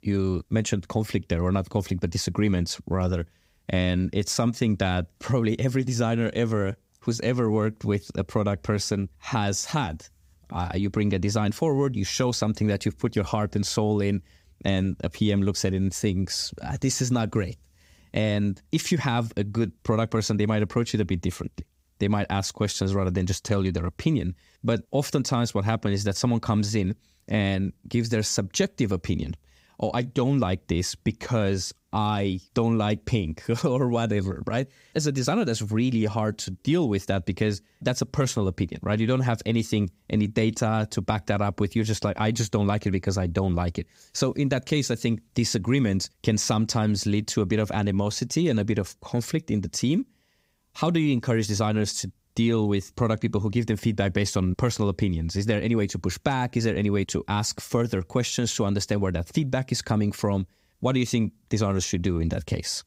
you mentioned conflict there or not conflict but disagreements rather and it's something that probably every designer ever who's ever worked with a product person has had uh, you bring a design forward, you show something that you've put your heart and soul in, and a PM looks at it and thinks, ah, This is not great. And if you have a good product person, they might approach it a bit differently. They might ask questions rather than just tell you their opinion. But oftentimes, what happens is that someone comes in and gives their subjective opinion Oh, I don't like this because i don't like pink or whatever right as a designer that's really hard to deal with that because that's a personal opinion right you don't have anything any data to back that up with you're just like i just don't like it because i don't like it so in that case i think disagreement can sometimes lead to a bit of animosity and a bit of conflict in the team how do you encourage designers to deal with product people who give them feedback based on personal opinions is there any way to push back is there any way to ask further questions to understand where that feedback is coming from what do you think designers should do in that case?